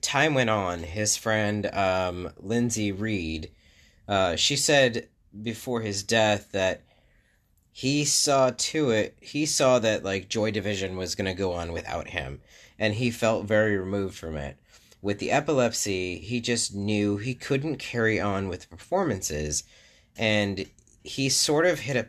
time went on, his friend, um, lindsay reed, uh, she said before his death that he saw to it, he saw that like joy division was going to go on without him, and he felt very removed from it. with the epilepsy, he just knew he couldn't carry on with performances. And he sort of hit a